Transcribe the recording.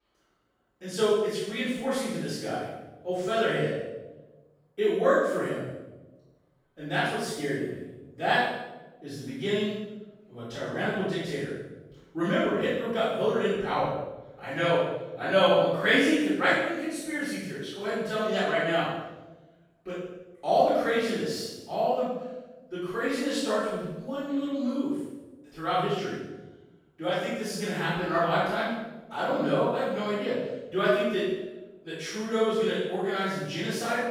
and so it's reinforcing to this guy oh featherhead it worked for him and that's what's scary to me that is the beginning of a tyrannical dictator remember hitler got voted into power i know i know i'm a crazy right-wing conspiracy theorist go ahead and tell me that right now all the craziness, all the, the craziness starts with one little move throughout history. Do I think this is going to happen in our lifetime? I don't know. I have no idea. Do I think that, that Trudeau is going to organize a genocide?